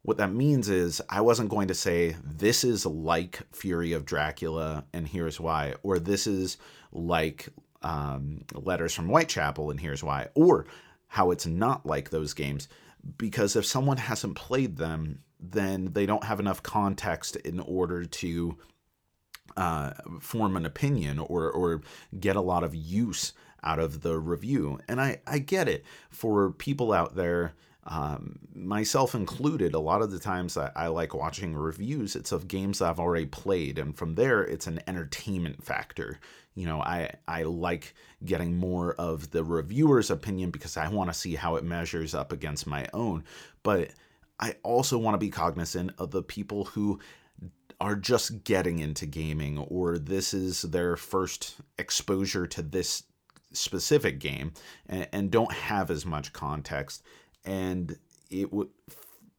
what that means is, I wasn't going to say this is like Fury of Dracula and here's why, or this is like um, Letters from Whitechapel and here's why, or how it's not like those games. Because if someone hasn't played them, then they don't have enough context in order to uh, form an opinion or, or get a lot of use out of the review. And I, I get it for people out there. Um, Myself included, a lot of the times I, I like watching reviews. It's of games I've already played, and from there, it's an entertainment factor. You know, I I like getting more of the reviewer's opinion because I want to see how it measures up against my own. But I also want to be cognizant of the people who are just getting into gaming, or this is their first exposure to this specific game, and, and don't have as much context. And it w-